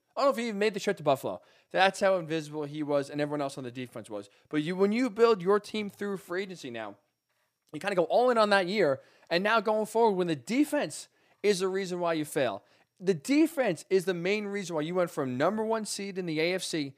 I don't know if he even made the trip to Buffalo. That's how invisible he was, and everyone else on the defense was. But you, when you build your team through free agency, now you kind of go all in on that year. And now going forward, when the defense is the reason why you fail, the defense is the main reason why you went from number one seed in the AFC